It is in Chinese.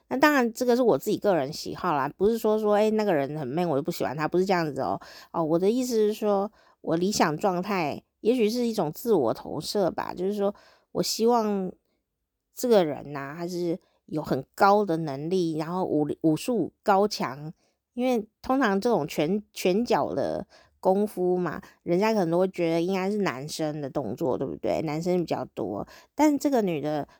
那当然，这个是我自己个人喜好啦，不是说说哎那个人很 man，我就不喜欢他，不是这样子哦。哦，我的意思是说我理想状态。也许是一种自我投射吧，就是说我希望这个人呐、啊，他是有很高的能力，然后武武术高强，因为通常这种拳拳脚的功夫嘛，人家可能都会觉得应该是男生的动作，对不对？男生比较多，但这个女的